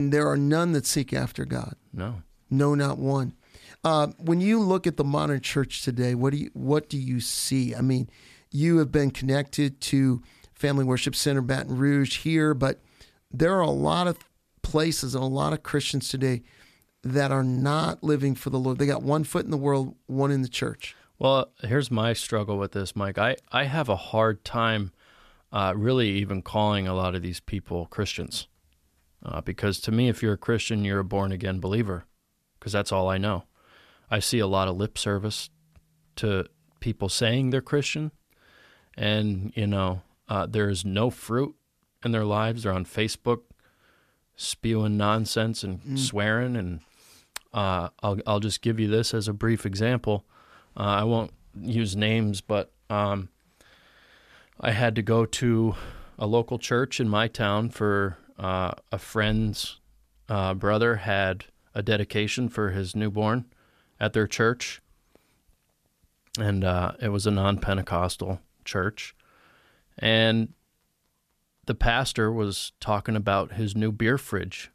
there are none that seek after God. No. No, not one. Uh when you look at the modern church today, what do you what do you see? I mean, you have been connected to Family worship center, Baton Rouge here, but there are a lot of places and a lot of Christians today that are not living for the Lord. They got one foot in the world, one in the church. Well, here's my struggle with this, Mike. I, I have a hard time uh, really even calling a lot of these people Christians uh, because to me, if you're a Christian, you're a born again believer because that's all I know. I see a lot of lip service to people saying they're Christian and, you know, uh, there is no fruit in their lives. They're on Facebook spewing nonsense and mm. swearing. And uh, I'll, I'll just give you this as a brief example. Uh, I won't use names, but um, I had to go to a local church in my town for uh, a friend's uh, brother had a dedication for his newborn at their church. And uh, it was a non Pentecostal church. And the pastor was talking about his new beer fridge